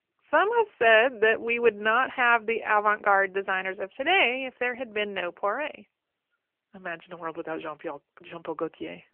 Some have said that we would not have the avant garde designers of today if there had been no poré imagine a world without Jean Pio- jean-paul gaultier